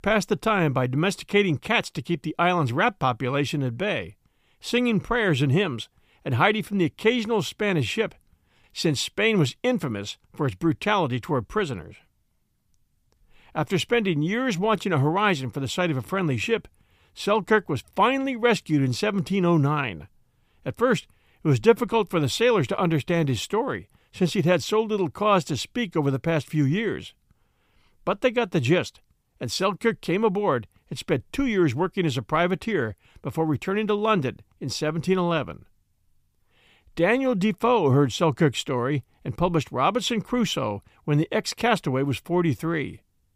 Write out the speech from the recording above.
passed the time by domesticating cats to keep the island's rat population at bay, singing prayers and hymns, and hiding from the occasional Spanish ship, since Spain was infamous for its brutality toward prisoners. After spending years watching a horizon for the sight of a friendly ship, Selkirk was finally rescued in 1709. At first, it was difficult for the sailors to understand his story, since he'd had so little cause to speak over the past few years. But they got the gist, and Selkirk came aboard and spent two years working as a privateer before returning to London in 1711. Daniel Defoe heard Selkirk's story and published Robinson Crusoe when the ex castaway was forty three.